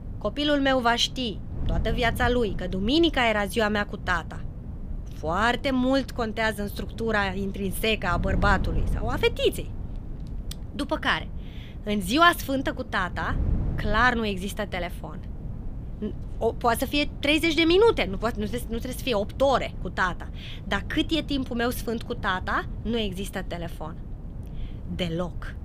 Copilul meu va ști toată viața lui că duminica era ziua mea cu tata. Foarte mult contează în structura intrinsecă a bărbatului sau a fetiței. După care, în ziua sfântă cu tata, clar nu există telefon. O, poate să fie 30 de minute, nu, poate, nu, trebuie să, nu trebuie să fie 8 ore cu tata. Dar cât e timpul meu sfânt cu tata, nu există telefon. Deloc.